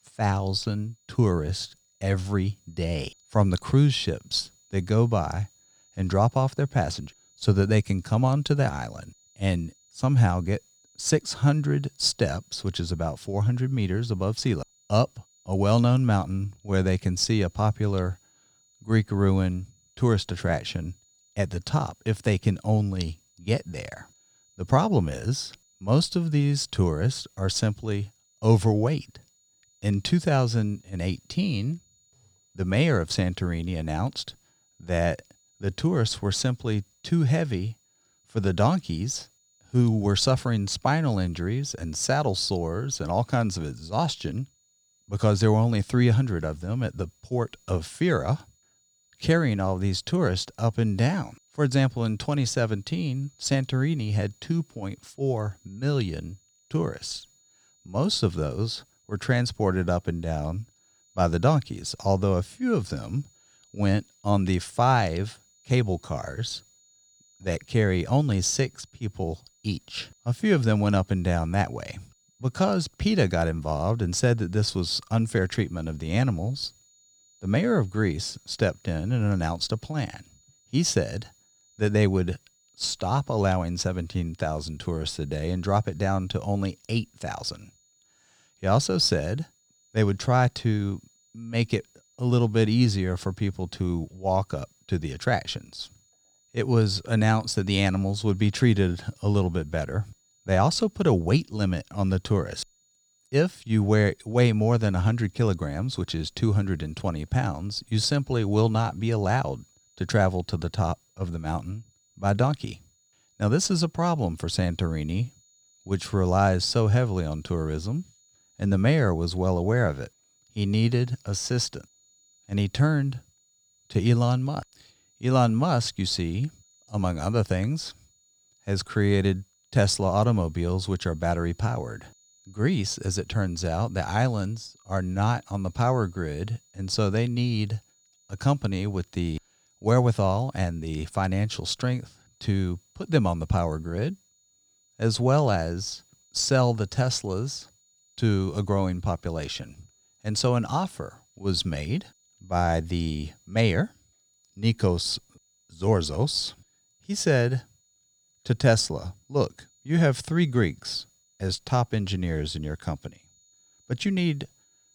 tourists every day from the cruise ships that go by and drop off their passage so that they can come onto the island and somehow get six hundred steps, which is about four hundred meters above sea level, up a well known mountain where they can see a popular Greek ruin tourist attraction at the top, if they can only get there. The problem is, most of these tourists are simply overweight. In twenty eighteen, the mayor of Santorini announced that the tourists were simply too heavy for the donkeys who were suffering spinal injuries and saddle sores and all kinds of exhaustion because there were only 300 of them at the port of Fira carrying all these tourists up and down. For example, in 2017, Santorini had 2.4 million tourists. Most of those were transported up and down by the donkeys, although a few of them went on the five. Cable cars that carry only six people each. A few of them went up and down that way. Because PETA got involved and said that this was unfair treatment of the animals, the mayor of Greece stepped in and announced a plan. He said that they would stop allowing 17,000 tourists a day and drop it down to only 8,000. He also said they would try to make it a little bit easier for people to walk up. To the attractions it was announced that the animals would be treated a little bit better they also put a weight limit on the tourists if you weigh, weigh more than a hundred kilograms which is two hundred and twenty pounds you simply will not be allowed to travel to the top of the mountain by donkey. now this is a problem for santorini which relies so heavily on tourism and the mayor was well aware of it he needed assistance and he turned to elon musk. Elon Musk, you see, among other things, has created Tesla automobiles, which are battery powered. Greece, as it turns out, the islands are not on the power grid, and so they need a company with the wherewithal and the financial strength to put them on the power grid, as well as sell the Teslas to a growing population. And so an offer was made by the mayor. Nikos Zorzos, he said to Tesla, Look, you have three Greeks as top engineers in your company, but you need